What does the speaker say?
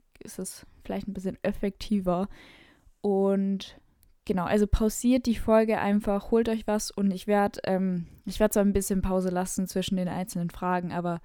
ist es vielleicht ein bisschen effektiver. Und genau, also pausiert die Folge einfach, holt euch was und ich werde, ähm, ich werde zwar ein bisschen Pause lassen zwischen den einzelnen Fragen, aber